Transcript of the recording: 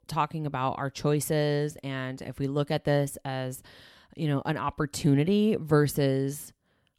talking about our choices. And if we look at this as, you know, an opportunity versus,